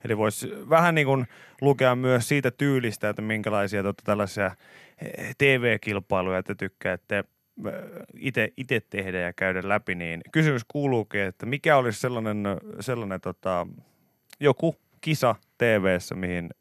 Eli voisi vähän niin lukea myös siitä tyylistä, että minkälaisia tota, tällaisia TV-kilpailuja te että tykkäätte että itse tehdä ja käydä läpi. Niin kysymys kuuluukin, että mikä olisi sellainen, sellainen tota, joku kisa tv mihin